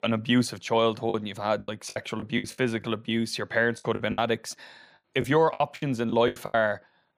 an abusive childhood and you've had like sexual abuse, physical abuse, your parents could have been addicts. If your options in life are